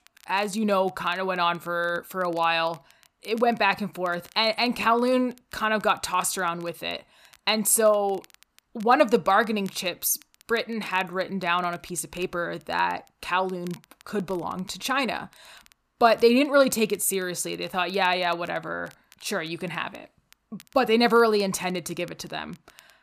as you know, kind of went on for for a while. It went back and forth, and and Kowloon kind of got tossed around with it, and so. One of the bargaining chips, Britain had written down on a piece of paper that Kowloon could belong to China. But they didn't really take it seriously. They thought, yeah, yeah, whatever. Sure, you can have it. But they never really intended to give it to them.